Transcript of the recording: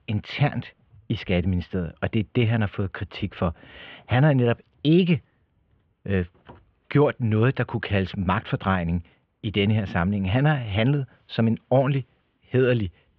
internt i Skatteministeriet, og det er det, han har fået kritik for. Han har netop ikke øh, gjort noget, der kunne kaldes magtfordrejning i denne her samling. Han har handlet som en ordentlig hederlig